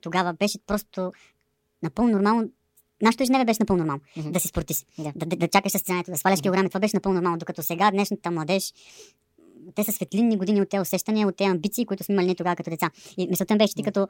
тогава беше просто напълно нормално. Нашето жневе беше напълно нормално. Mm-hmm. Да си спортис. Yeah. Да, да, да чакаш състезанието, да сваляш mm-hmm. килограми. Това беше напълно нормално, докато сега днешната младеж те са светлинни години от те усещания, от тези амбиции, които сме имали не тогава като деца. И мисълта им беше, че ти yeah. като